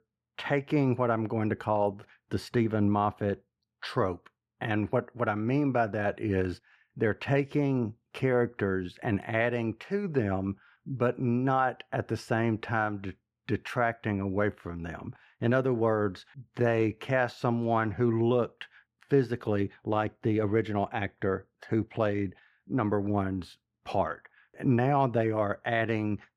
Taking what I'm going to call the Stephen Moffat trope. And what, what I mean by that is they're taking characters and adding to them, but not at the same time de- detracting away from them. In other words, they cast someone who looked physically like the original actor who played number one's part. And now they are adding